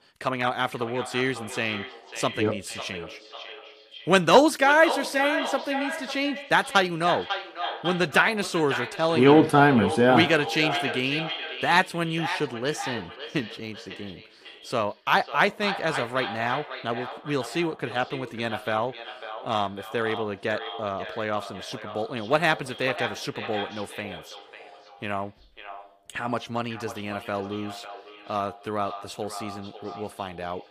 coming out after the World Series and saying something yep. needs to change. When those guys are saying something needs to change, that's how you know. When the dinosaurs are telling the old timers, yeah, we gotta change the game. That's when you should listen and change the game. So I, I think as of right now, now we'll we'll see what could happen with the NFL um, if they're able to get a uh, playoffs and a Super Bowl. You know what happens if they have to have a Super Bowl with no fans? You know how much money does the NFL lose uh, throughout this whole season? We'll, we'll find out.